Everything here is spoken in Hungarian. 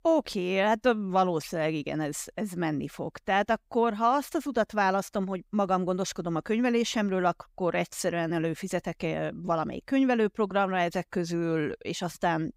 Oké, hát valószínűleg igen, ez, ez menni fog. Tehát akkor, ha azt az utat választom, hogy magam gondoskodom a könyvelésemről, akkor egyszerűen előfizetek valamelyik könyvelőprogramra ezek közül, és aztán